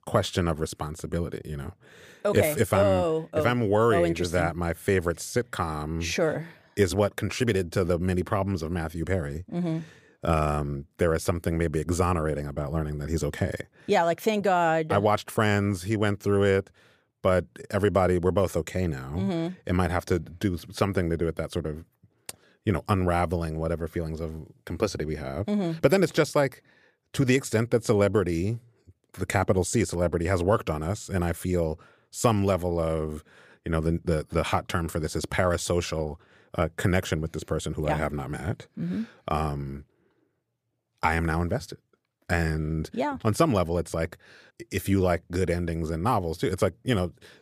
question of responsibility you know okay. if, if, I'm, oh, oh, if i'm worried oh, that my favorite sitcom sure. is what contributed to the many problems of matthew perry mm-hmm. um, there is something maybe exonerating about learning that he's okay yeah like thank god i watched friends he went through it but everybody we're both okay now mm-hmm. it might have to do something to do with that sort of you know unraveling whatever feelings of complicity we have mm-hmm. but then it's just like to the extent that celebrity the capital C celebrity has worked on us and i feel some level of you know the the, the hot term for this is parasocial uh, connection with this person who yeah. i have not met mm-hmm. um, i am now invested and yeah. on some level it's like if you like good endings in novels too it's like you know